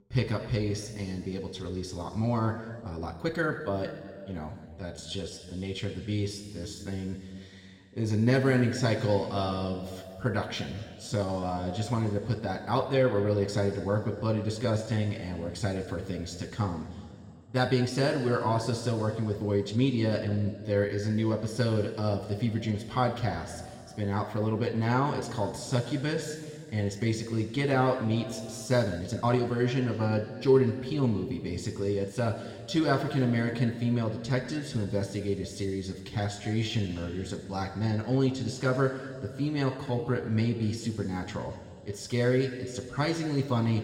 pick up pace and be able to release a lot more, uh, a lot quicker. But you know, that's just the nature of the beast, this thing. Is a never ending cycle of production. So I uh, just wanted to put that out there. We're really excited to work with Bloody Disgusting and we're excited for things to come. That being said, we're also still working with Voyage Media and there is a new episode of the Fever Dreams podcast. It's been out for a little bit now. It's called Succubus. And it's basically Get Out Meets Seven. It's an audio version of a Jordan Peele movie, basically. It's uh, two African American female detectives who investigate a series of castration murders of black men, only to discover the female culprit may be supernatural. It's scary. It's surprisingly funny.